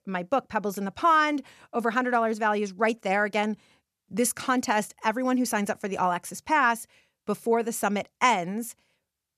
my book, Pebbles in the Pond, over $100 values right there. Again, this contest, everyone who signs up for the All Access Pass before the summit ends,